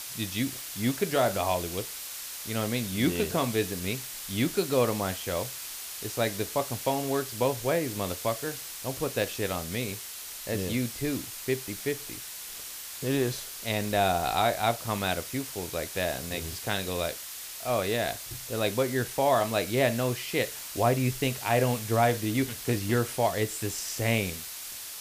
did you, you could drive to Hollywood? You know what I mean? You yeah. could come visit me. You could go to my show. It's like the fucking phone works both ways, motherfucker. Don't put that shit on me. That's yeah. you too. 50-50. It is. And uh, I, I've come at a few fools like that and they mm-hmm. just kind of go like, oh yeah. They're like, but you're far. I'm like, yeah, no shit. Why do you think I don't drive to you? Because you're far. It's the same.